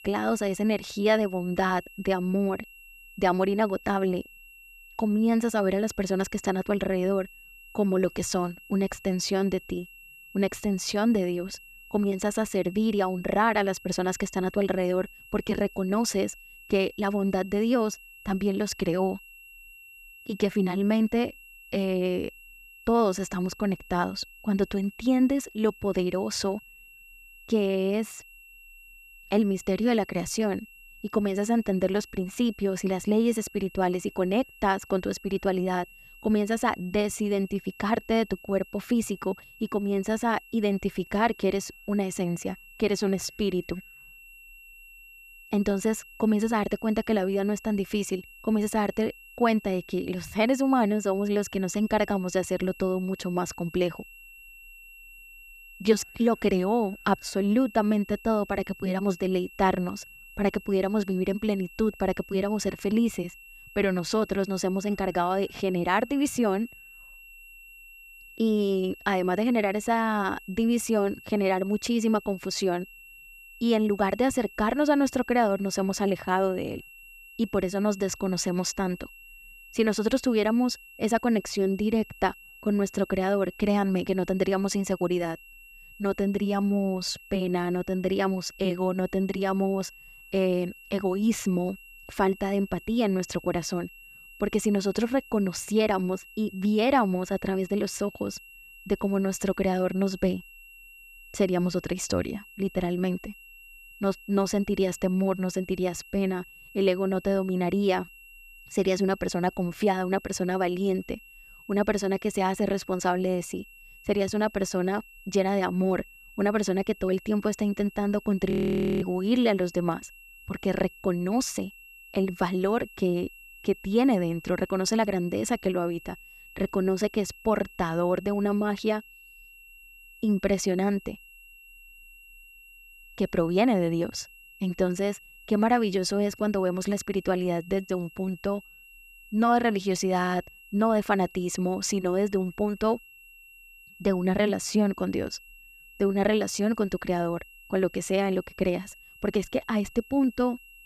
a esa energía de bondad, de amor, de amor inagotable, comienzas a ver a las personas que están a tu alrededor como lo que son, una extensión de ti, una extensión de Dios. Comienzas a servir y a honrar a las personas que están a tu alrededor porque reconoces que la bondad de Dios también los creó y que finalmente eh, todos estamos conectados. Cuando tú entiendes lo poderoso que es el misterio de la creación y comienzas a entender los principios y las leyes espirituales y conectas con tu espiritualidad, comienzas a desidentificarte de tu cuerpo físico y comienzas a identificar que eres una esencia, que eres un espíritu. Entonces comienzas a darte cuenta que la vida no es tan difícil, comienzas a darte cuenta de que los seres humanos somos los que nos encargamos de hacerlo todo mucho más complejo. Dios lo creó absolutamente todo para que pudiéramos deleitarnos, para que pudiéramos vivir en plenitud, para que pudiéramos ser felices pero nosotros nos hemos encargado de generar división y además de generar esa división, generar muchísima confusión y en lugar de acercarnos a nuestro Creador, nos hemos alejado de él y por eso nos desconocemos tanto. Si nosotros tuviéramos esa conexión directa con nuestro Creador, créanme que no tendríamos inseguridad, no tendríamos pena, no tendríamos ego, no tendríamos eh, egoísmo falta de empatía en nuestro corazón, porque si nosotros reconociéramos y viéramos a través de los ojos de cómo nuestro creador nos ve, seríamos otra historia, literalmente. No, no sentirías temor, no sentirías pena, el ego no te dominaría, serías una persona confiada, una persona valiente, una persona que se hace responsable de sí, serías una persona llena de amor, una persona que todo el tiempo está intentando contribuirle a los demás, porque reconoce el valor que, que tiene dentro, reconoce la grandeza que lo habita, reconoce que es portador de una magia impresionante que proviene de Dios. Entonces, qué maravilloso es cuando vemos la espiritualidad desde un punto, no de religiosidad, no de fanatismo, sino desde un punto de una relación con Dios, de una relación con tu creador, con lo que sea en lo que creas. Porque es que a este punto...